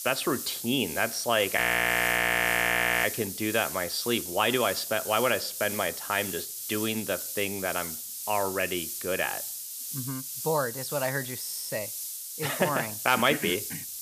that's routine that's like i can do that in my sleep why do i spend why would i spend my time just doing the thing that i'm already good at hmm bored is what i heard you say it's boring that might be